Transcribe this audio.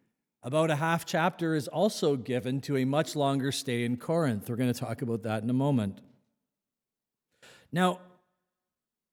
about a half chapter is also given to a much longer stay in Corinth. We're going to talk about that in a moment. Now,